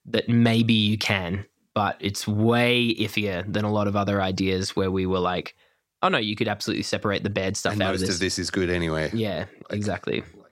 that maybe you can. But it's way iffier than a lot of other ideas where we were like, "Oh no, you could absolutely separate the bad stuff and out of this." Most of this is good anyway. Yeah, like, exactly.